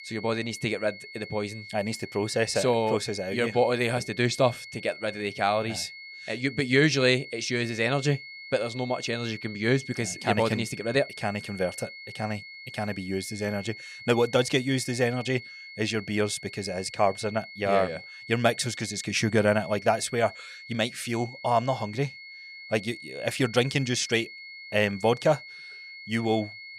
So your body needs to get rid of the poison. It needs to process it. So process it out, your yeah. body has to do stuff to get rid of the calories. Uh, uh, you, but usually it's used as energy. But there's not much energy can be used because uh, your body con- needs to get rid of it. It can't convert it. It can't. It can't be used as energy. Now what does get used as energy is your beers because it has carbs in it. Your, yeah, yeah. your mixers because it's got sugar in it. Like that's where you might feel oh I'm not hungry. Like you, if you're drinking just straight um, vodka, you will.